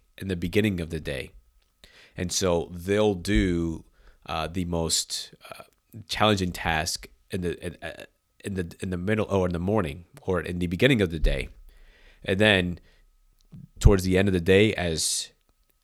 in the beginning of the day. And so they'll do uh, the most uh, challenging task in the in the in the middle or in the morning or in the beginning of the day. And then towards the end of the day as